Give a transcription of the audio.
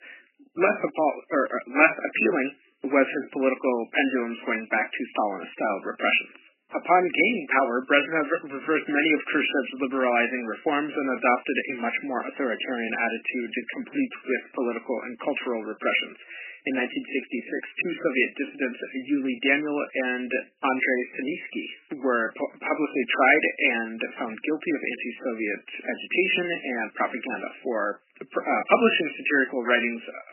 Less, appa- or, or, less appealing was his political pendulum swing back to Stalinist style repressions. Upon gaining power, Brezhnev reversed many of Khrushchev's liberalizing reforms and adopted a much more authoritarian attitude, complete with political and cultural repressions. In 1966, two Soviet dissidents, Yuli Daniel and Andrei Siniski, were pu- publicly tried and found guilty of anti Soviet agitation and propaganda for pr- uh, publishing satirical writings